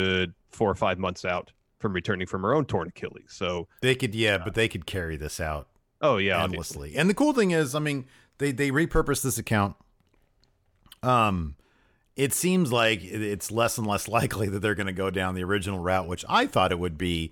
four or five months out from returning from her own torn Achilles. So they could, yeah, yeah. but they could carry this out. Oh yeah. Endlessly. Obviously. And the cool thing is, I mean, they they repurpose this account. Um, it seems like it's less and less likely that they're gonna go down the original route, which I thought it would be.